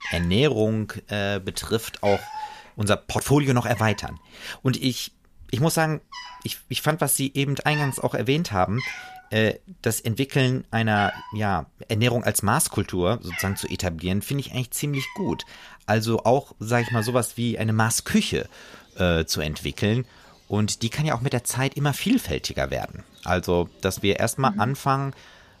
Ernährung äh, betrifft, auch unser Portfolio noch erweitern. Und ich, ich muss sagen, ich, ich fand, was Sie eben eingangs auch erwähnt haben, äh, das Entwickeln einer ja, Ernährung als Marskultur sozusagen zu etablieren, finde ich eigentlich ziemlich gut. Also auch, sage ich mal, sowas wie eine Marsküche äh, zu entwickeln. Und die kann ja auch mit der Zeit immer vielfältiger werden. Also, dass wir erstmal mhm. anfangen,